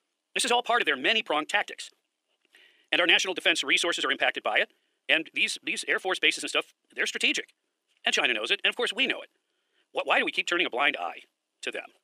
This is all part of their many pronged tactics. And our national defense resources are impacted by it. And these these Air Force bases and stuff, they're strategic. And China knows it, and of course we know it. What, why do we keep turning a blind eye to them?